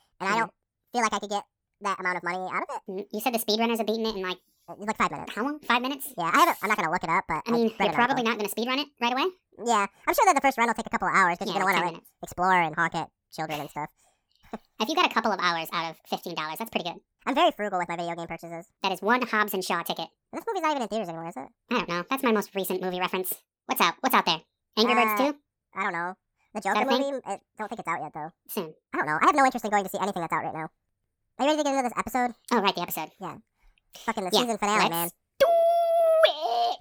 and mm-hmm. I don't feel like I could get that amount of money out of it. Mm-hmm. You said the speedrunners have beaten it in like... Like five minutes. How long? Five minutes? Yeah. I haven't... I'm not going to look it up, but... I mean, you're probably uncle. not going to speed run it right away? Yeah. I'm sure that the first run will take a couple of hours, because yeah, you're going to want to explore and honk at children and stuff. If you got a couple of hours out of fifteen dollars, that's pretty good. I'm very frugal with my video game purchases. That is one Hobbs and Shaw ticket. This movie's not even in theaters anymore, is it? I don't know. That's my most recent movie reference. What's out? What's out there? Angry uh, Birds Two. I don't know. The Joker movie. Thing? i Don't think it's out yet though. Soon. I don't know. I have no interest in going to see anything that's out right now. Are you ready to get into this episode? Oh right, the episode. Yeah, fucking the season yeah. finale, Let's man. Do